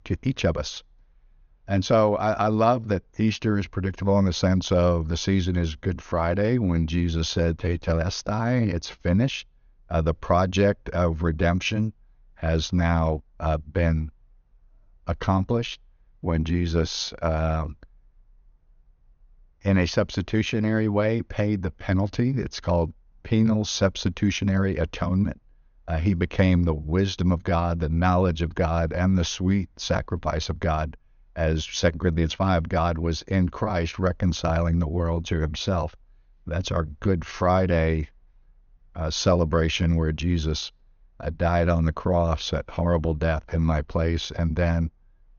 to each of us. And so I, I love that Easter is predictable in the sense of the season is Good Friday when Jesus said, Te Telestai, it's finished. Uh, the project of redemption has now uh, been. Accomplished when Jesus, uh, in a substitutionary way, paid the penalty. It's called penal substitutionary atonement. Uh, he became the wisdom of God, the knowledge of God, and the sweet sacrifice of God. As Second Corinthians five, God was in Christ reconciling the world to Himself. That's our Good Friday uh, celebration, where Jesus uh, died on the cross at horrible death in my place, and then.